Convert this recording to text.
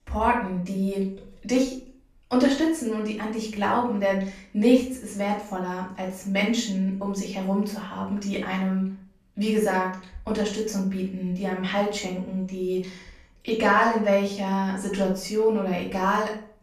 die dich unterstützen und die an dich glauben. Denn nichts ist wertvoller als Menschen, um sich herum zu haben, die einem wie gesagt, Unterstützung bieten, die einem Halt schenken, die, egal in welcher Situation oder egal